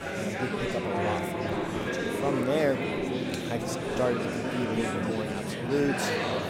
And I did pick up a lot from that match. And from there, I started to compete a little bit more in absolutes.